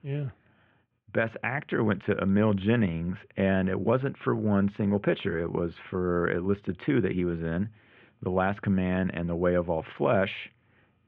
Best actor went to Emil Jennings, and it wasn't for one single picture. It was for, it listed two that he was in The Last Command and The Way of All Flesh.